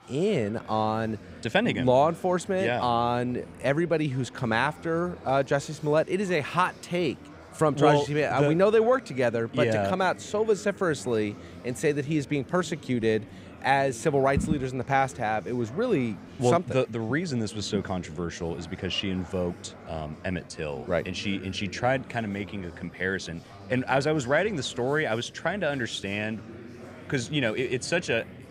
in on defending him. law enforcement yeah. on everybody who's come after uh, Justice Millette. It is a hot take. Well, the, we know they work together but yeah. to come out so vociferously and say that he is being persecuted as civil rights leaders in the past have it was really well, something the, the reason this was so controversial is because she invoked um emmett till right and she and she tried kind of making a comparison and as i was writing the story i was trying to understand because you know it, it's such a